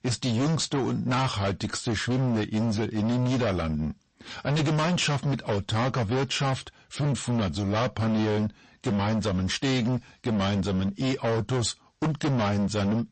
ist die jüngste und nachhaltigste schwimmende Insel in den Niederlanden. Eine Gemeinschaft mit autarker Wirtschaft, 500 Solarpaneelen, gemeinsamen Stegen, gemeinsamen E-Autos und gemeinsamen